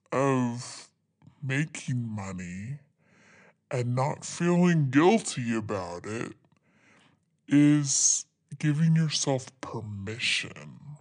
of making money and not feeling guilty about it is. Giving yourself permission.